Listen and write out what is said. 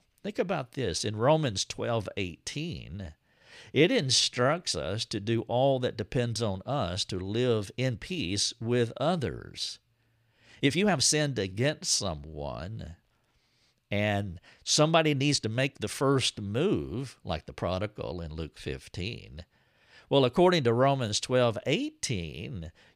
Think about this. In Romans 12, 18, it instructs us to do all that depends on us to live in peace with others. If you have sinned against someone and somebody needs to make the first move, like the prodigal in Luke 15, well, according to Romans twelve, eighteen,